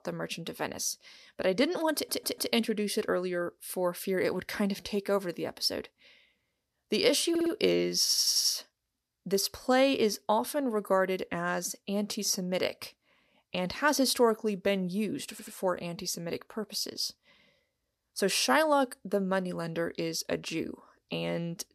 The Merchant of Venice, but I didn't want to introduce it earlier for fear it would kind of take over the episode. The issue is, this play is often regarded as anti Semitic and has historically been used for anti Semitic purposes. So, Shylock the Moneylender is a Jew, and